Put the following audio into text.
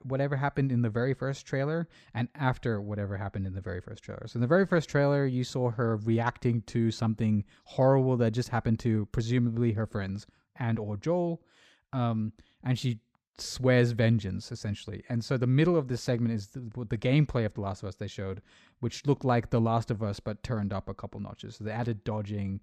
whatever happened in the very first trailer and after whatever happened in the very first trailer. So in the very first trailer, you saw her reacting to something horrible that just happened to presumably her friends and or Joel, um, and she. Swears vengeance essentially, and so the middle of this segment is the, the gameplay of the last of us they showed, which looked like the last of us, but turned up a couple notches, so they added dodging,